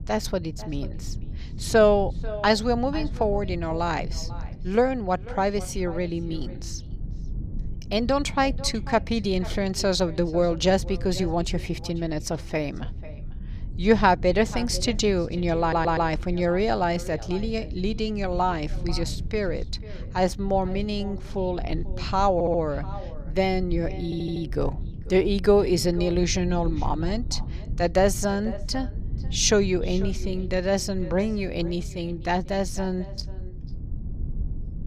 that's what it means so as we're moving forward in our lives learn what privacy really means and don't try to copy the influencers of the world just because you want your 15 minutes of fame you have better things to do in your life when you realize that leading your life with your spirit has more meaningful and power than your ego the ego is an illusional moment that doesn't show you anything, that doesn't bring you anything, that doesn't